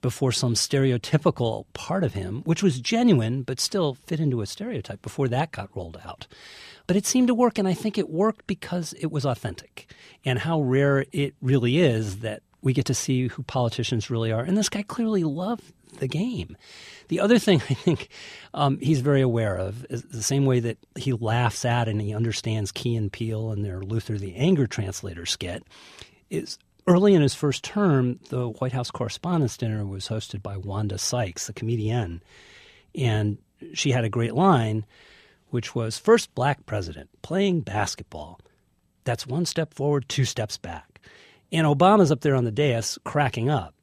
before some stereotypical part of him, which was genuine but still fit into a stereotype, before that got rolled out. But it seemed to work, and I think it worked because it was authentic and how rare it really is that we get to see who politicians really are. And this guy clearly loved the game. The other thing I think um, he's very aware of is the same way that he laughs at and he understands Key and Peel and their Luther the Anger translator skit, is early in his first term, the White House Correspondence Dinner was hosted by Wanda Sykes, the comedian. And she had a great line, which was first black president playing basketball. That's one step forward, two steps back and Obama's up there on the dais cracking up.